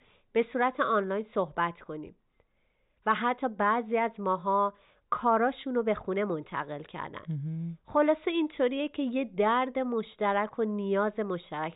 به صورت آنلاین صحبت کنیم. و حتی بعضی از ماها کاراشون رو به خونه منتقل کردن. خلاصه اینطوریه که یه درد مشترک و نیاز